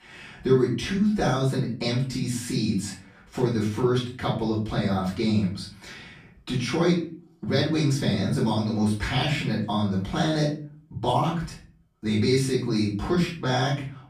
there were 2,000 empty seats for the first couple of playoff games. Detroit Red Wings fans, among the most passionate on the planet, balked. They basically pushed back